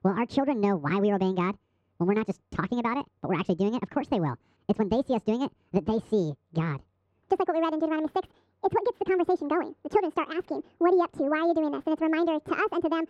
Will our children know why we are obeying God when we're not just talking about it? But we're actually doing it? Of course they will. It's when they see us doing it that they see God. Just like what we read in Deuteronomy 6, it's what gets the conversation going. The children start asking, What are you up to? Why are you doing this? And it's a reminder to us and to them